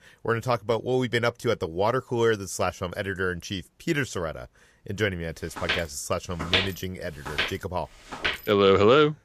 we're going to talk about what we've been up to at the water cooler The Slash Film Editor-in-Chief Peter soretta. And joining me on today's podcast is slash home managing editor, Jacob Hall. Hello, hello.